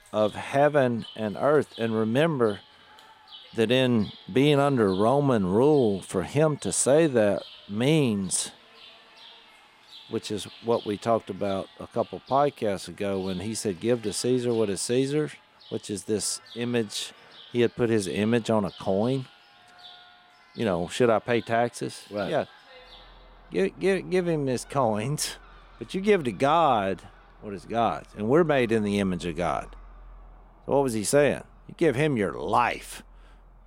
of heaven and earth and remember that in being under roman rule for him to say that means which is what we talked about a couple of podcasts ago when he said give to caesar what is caesar which is this image he had put his image on a coin you know, should I pay taxes? Right. Yeah. Give, give, give him his coins, but you give to God what is God's. And we're made in the image of God. So, what was he saying? You give him your life